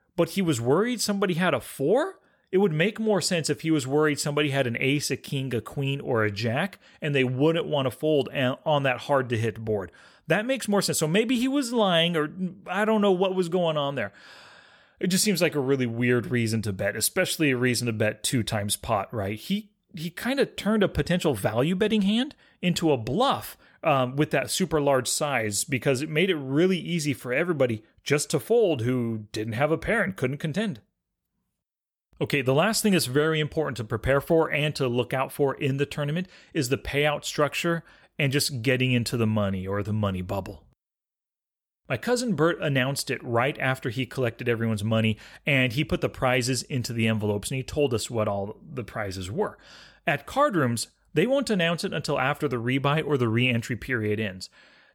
but he was worried somebody had a four. It would make more sense if he was worried somebody had an ace, a king, a queen, or a jack, and they wouldn't want to fold on that hard to hit board. That makes more sense. So maybe he was lying or I don't know what was going on there. It just seems like a really weird reason to bet, especially a reason to bet two times pot, right? He, he kind of turned a potential value betting hand into a bluff um, with that super large size because it made it really easy for everybody just to fold who didn't have a pair and couldn't contend okay the last thing that's very important to prepare for and to look out for in the tournament is the payout structure and just getting into the money or the money bubble my cousin Bert announced it right after he collected everyone's money and he put the prizes into the envelopes and he told us what all the prizes were. At card rooms, they won't announce it until after the rebuy or the re-entry period ends.